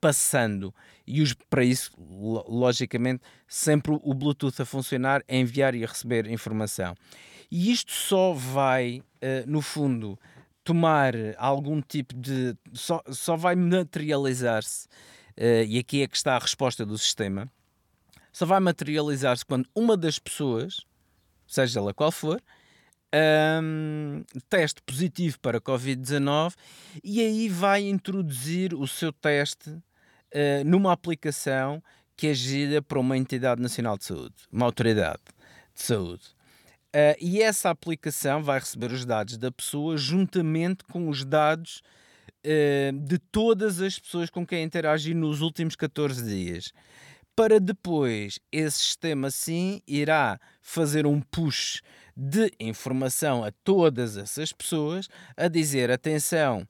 passando. E os, para isso, logicamente, sempre o Bluetooth a funcionar a enviar e a receber informação e isto só vai no fundo tomar algum tipo de só, só vai materializar-se e aqui é que está a resposta do sistema só vai materializar-se quando uma das pessoas seja ela qual for teste positivo para a Covid-19 e aí vai introduzir o seu teste numa aplicação que é gerida por uma entidade nacional de saúde uma autoridade de saúde Uh, e essa aplicação vai receber os dados da pessoa juntamente com os dados uh, de todas as pessoas com quem interagi nos últimos 14 dias. Para depois, esse sistema sim irá fazer um push de informação a todas essas pessoas: a dizer, atenção,